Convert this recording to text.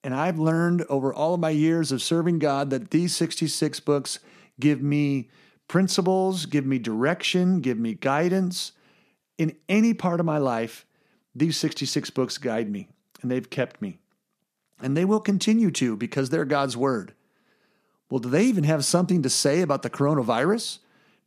And I've learned over all of my years of serving God that these 66 books give me principles, give me direction, give me guidance. In any part of my life, these 66 books guide me and they've kept me. And they will continue to because they're God's word. Well, do they even have something to say about the coronavirus?